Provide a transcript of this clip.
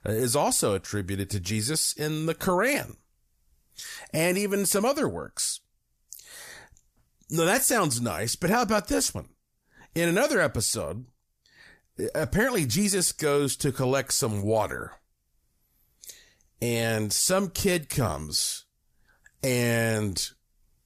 is also attributed to Jesus in the Quran and even some other works. Now that sounds nice, but how about this one? In another episode, apparently Jesus goes to collect some water and some kid comes. And